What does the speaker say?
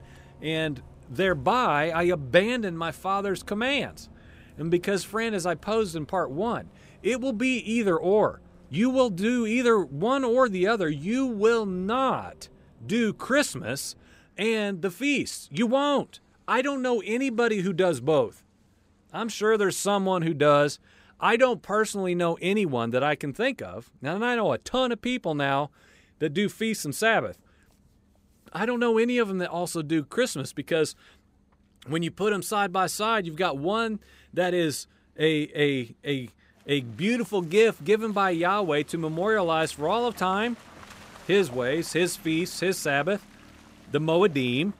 and thereby I abandon my Father's commands. And because, friend, as I posed in part one, it will be either or. You will do either one or the other. You will not do Christmas and the feasts. You won't. I don't know anybody who does both. I'm sure there's someone who does. I don't personally know anyone that I can think of. Now, and I know a ton of people now that do feasts and Sabbath. I don't know any of them that also do Christmas because when you put them side by side, you've got one that is a, a, a, a beautiful gift given by Yahweh to memorialize for all of time his ways, his feasts, his Sabbath, the Moedim